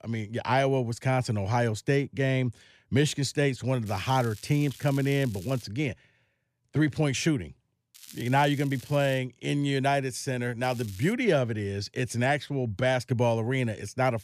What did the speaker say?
I mean, Iowa, Wisconsin, Ohio State game. Michigan State's one of the hotter teams coming in, but once again, three point shooting. Now you're going to be playing in United Center. Now, the beauty of it is, it's an actual basketball arena, it's not a